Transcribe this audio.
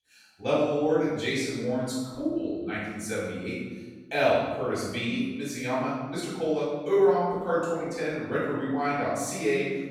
Level Lord, Jason Warren's cool 1978, L Curtis B, Mitsuyama, Mr. Cola, Oram, Picard 2010, Retro Rewind.ca,